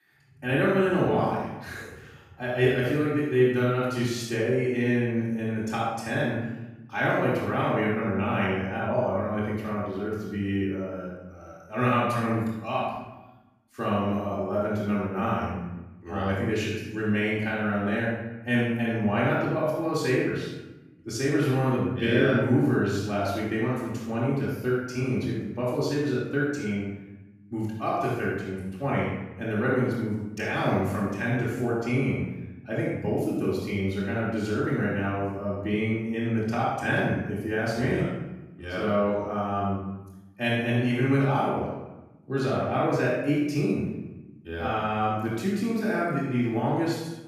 and i don't really know why I, yeah. I feel like they, they've done enough to stay in in the top 10 i don't like toronto being at number nine at all i don't really think toronto deserves to be uh, uh i don't know how toronto moved up from uh, eleven to number nine, right. um, I think they should remain kind of around there. And and why not the Buffalo Sabers? The Sabers were one of the yeah. bigger movers last week. They went from twenty to thirteen. So if the Buffalo Sabers at thirteen moved up to thirteen from twenty, and the Red Wings moved down from ten to fourteen, I think both of those teams are kind of deserving right now of, of being in the top ten. If you ask yeah. me, yeah. So um, and and even with Ottawa. Where's Ottawa? Ottawa's at 18. Yeah. Um, the two teams that have the, the longest